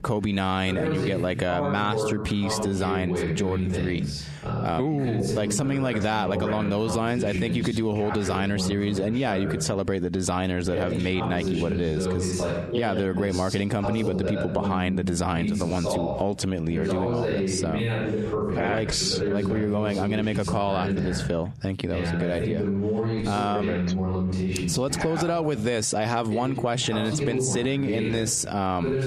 kobe 9 and you get like a masterpiece designed jordan 3 um, Ooh. like something like that like along those lines i think you could do a whole designer series and yeah you could celebrate the designers that have made nike what it is because yeah. yeah they're a great marketing company but the people behind the designs are the ones who ultimately are doing all this um Max. i like i like where you're going i'm gonna make a call after this phil thank you that was a good idea um, Perfect. so let's close it out with this i have one question and it's been sitting in this um